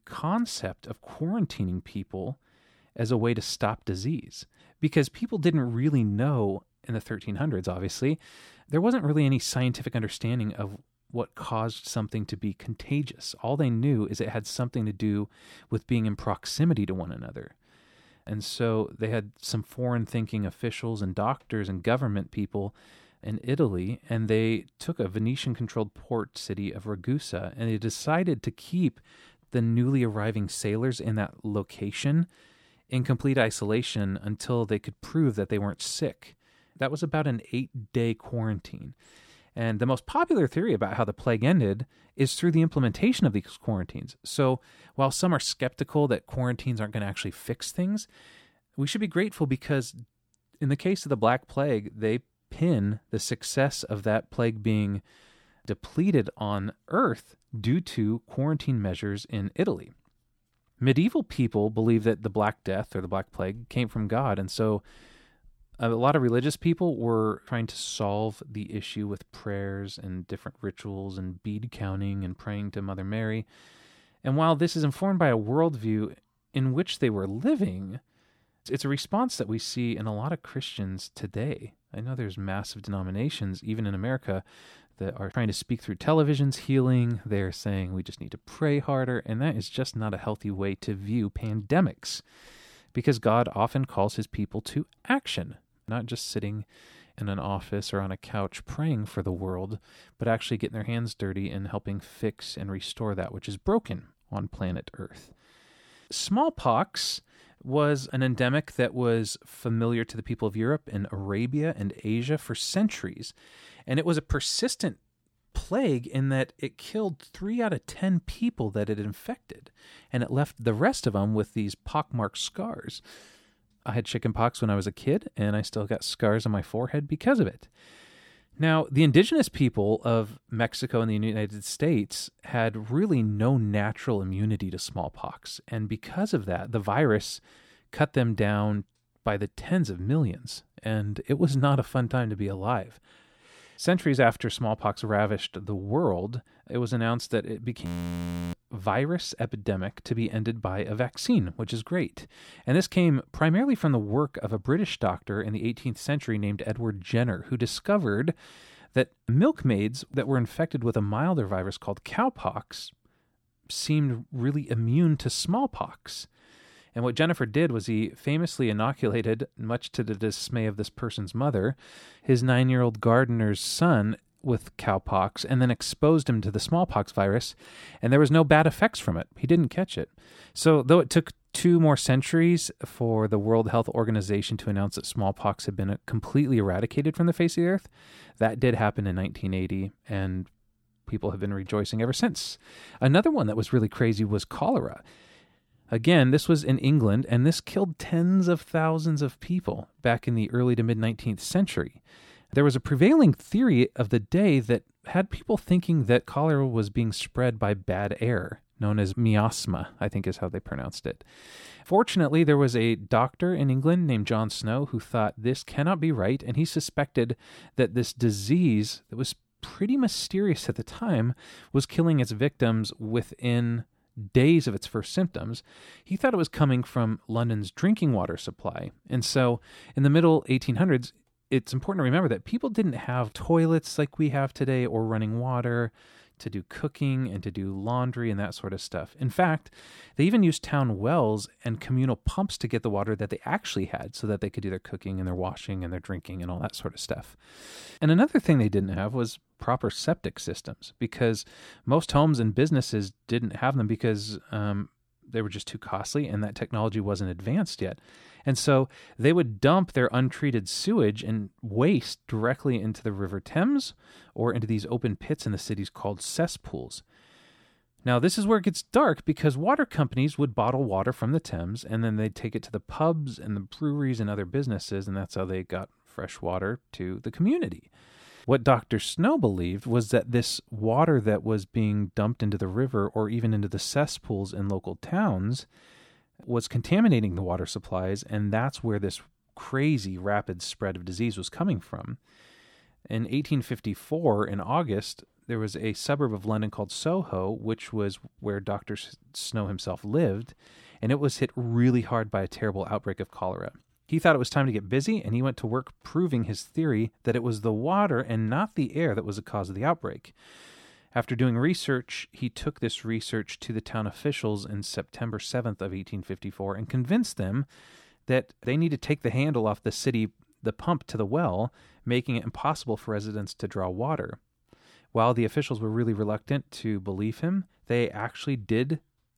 concept of quarantining people as a way to stop disease. Because people didn't really know in the 1300s, obviously, there wasn't really any scientific understanding of. What caused something to be contagious? All they knew is it had something to do with being in proximity to one another. And so they had some foreign thinking officials and doctors and government people in Italy, and they took a Venetian controlled port city of Ragusa, and they decided to keep the newly arriving sailors in that location in complete isolation until they could prove that they weren't sick. That was about an eight day quarantine. And the most popular theory about how the plague ended is through the implementation of these quarantines. So, while some are skeptical that quarantines aren't going to actually fix things, we should be grateful because, in the case of the Black Plague, they pin the success of that plague being depleted on Earth due to quarantine measures in Italy. Medieval people believe that the Black Death or the Black Plague came from God. And so, a lot of religious people were trying to solve the issue with prayers and different rituals and bead counting and praying to mother mary. and while this is informed by a worldview in which they were living, it's a response that we see in a lot of christians today. i know there's massive denominations, even in america, that are trying to speak through televisions healing. they're saying we just need to pray harder, and that is just not a healthy way to view pandemics. because god often calls his people to action. Not just sitting in an office or on a couch praying for the world, but actually getting their hands dirty and helping fix and restore that which is broken on planet Earth. Smallpox was an endemic that was familiar to the people of Europe and Arabia and Asia for centuries. And it was a persistent plague in that it killed three out of 10 people that it infected. And it left the rest of them with these pockmarked scars. I had chicken pox when I was a kid, and I still got scars on my forehead because of it. Now, the indigenous people of Mexico and the United States had really no natural immunity to smallpox. And because of that, the virus cut them down by the tens of millions, and it was not a fun time to be alive. Centuries after smallpox ravished the world, it was announced that it became virus epidemic to be ended by a vaccine, which is great. And this came primarily from the work of a British doctor in the 18th century named Edward Jenner, who discovered that milkmaids that were infected with a milder virus called cowpox seemed really immune to smallpox. And what Jennifer did was he famously inoculated, much to the dismay of this person's mother, his nine year old gardener's son with cowpox and then exposed him to the smallpox virus. And there was no bad effects from it. He didn't catch it. So, though it took two more centuries for the World Health Organization to announce that smallpox had been completely eradicated from the face of the earth, that did happen in 1980. And people have been rejoicing ever since. Another one that was really crazy was cholera. Again, this was in England, and this killed tens of thousands of people back in the early to mid 19th century. There was a prevailing theory of the day that had people thinking that cholera was being spread by bad air, known as miasma, I think is how they pronounced it. Fortunately, there was a doctor in England named John Snow who thought this cannot be right, and he suspected that this disease that was pretty mysterious at the time was killing its victims within. Days of its first symptoms, he thought it was coming from London's drinking water supply. And so in the middle 1800s, it's important to remember that people didn't have toilets like we have today or running water to do cooking and to do laundry and that sort of stuff. In fact, they even used town wells and communal pumps to get the water that they actually had so that they could do their cooking and their washing and their drinking and all that sort of stuff. And another thing they didn't have was. Proper septic systems because most homes and businesses didn't have them because um, they were just too costly and that technology wasn't advanced yet. And so they would dump their untreated sewage and waste directly into the River Thames or into these open pits in the cities called cesspools. Now, this is where it gets dark because water companies would bottle water from the Thames and then they'd take it to the pubs and the breweries and other businesses, and that's how they got fresh water to the community. What Dr. Snow believed was that this water that was being dumped into the river or even into the cesspools in local towns was contaminating the water supplies, and that's where this crazy rapid spread of disease was coming from. In 1854, in August, there was a suburb of London called Soho, which was where Dr. Snow himself lived, and it was hit really hard by a terrible outbreak of cholera he thought it was time to get busy and he went to work proving his theory that it was the water and not the air that was the cause of the outbreak after doing research he took this research to the town officials in september 7th of 1854 and convinced them that they need to take the handle off the city the pump to the well making it impossible for residents to draw water. while the officials were really reluctant to believe him they actually did.